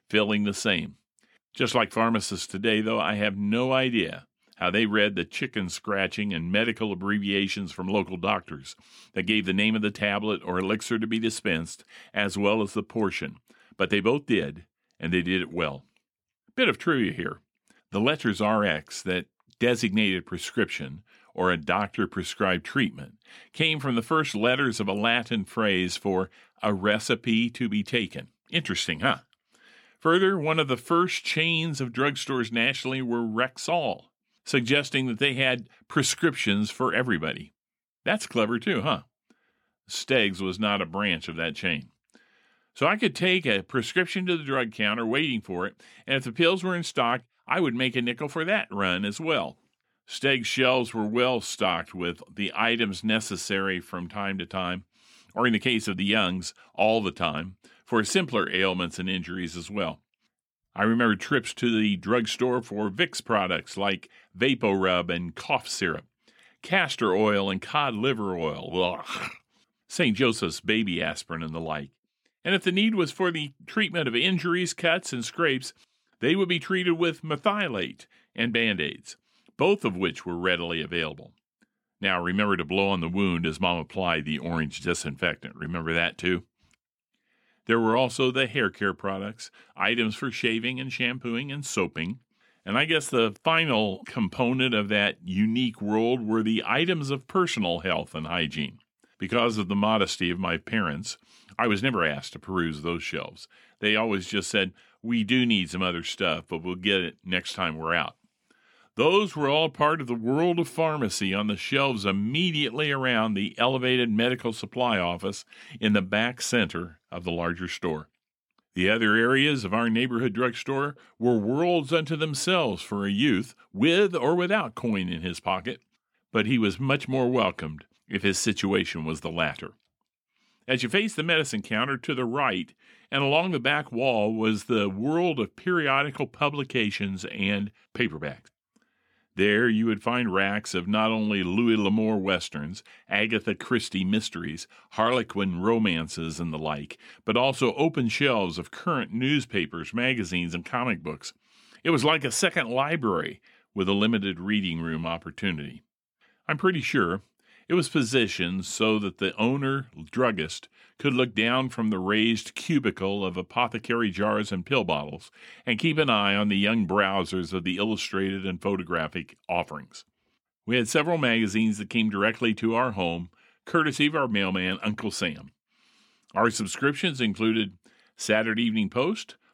filling the same. Just like pharmacists today, though, I have no idea. How they read the chicken scratching and medical abbreviations from local doctors that gave the name of the tablet or elixir to be dispensed as well as the portion. But they both did, and they did it well. Bit of trivia here the letters RX, that designated prescription or a doctor prescribed treatment, came from the first letters of a Latin phrase for a recipe to be taken. Interesting, huh? Further, one of the first chains of drugstores nationally were Rexall. Suggesting that they had prescriptions for everybody. That's clever too, huh? Steggs was not a branch of that chain. So I could take a prescription to the drug counter waiting for it, and if the pills were in stock, I would make a nickel for that run as well. Steggs shelves were well stocked with the items necessary from time to time, or in the case of the Youngs, all the time, for simpler ailments and injuries as well. I remember trips to the drugstore for Vicks products like VapoRub and cough syrup, castor oil and cod liver oil, Ugh. St. Joseph's baby aspirin and the like. And if the need was for the treatment of injuries, cuts and scrapes, they would be treated with methylate and band-aids, both of which were readily available. Now remember to blow on the wound as mom applied the orange disinfectant. Remember that too. There were also the hair care products, items for shaving and shampooing and soaping. And I guess the final component of that unique world were the items of personal health and hygiene. Because of the modesty of my parents, I was never asked to peruse those shelves. They always just said, We do need some other stuff, but we'll get it next time we're out. Those were all part of the world of pharmacy on the shelves immediately around the elevated medical supply office in the back center. Of the larger store. The other areas of our neighborhood drugstore were worlds unto themselves for a youth with or without coin in his pocket, but he was much more welcomed if his situation was the latter. As you face the medicine counter to the right and along the back wall was the world of periodical publications and paperbacks there you would find racks of not only louis lamour westerns agatha christie mysteries harlequin romances and the like but also open shelves of current newspapers magazines and comic books it was like a second library with a limited reading room opportunity i'm pretty sure it was positioned so that the owner, druggist, could look down from the raised cubicle of apothecary jars and pill bottles and keep an eye on the young browsers of the illustrated and photographic offerings. We had several magazines that came directly to our home, courtesy of our mailman, Uncle Sam. Our subscriptions included Saturday Evening Post,